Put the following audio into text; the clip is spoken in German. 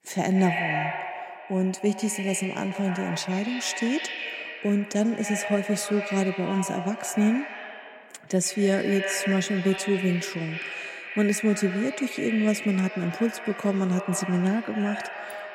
veränderung und wichtig ist, dass am Anfang die Entscheidung steht und dann ist es häufig so, gerade bei uns Erwachsenen, dass wir jetzt zum Beispiel im wto Wing Chun, man ist motiviert durch irgendwas, man hat einen Impuls bekommen, man hat ein Seminar gemacht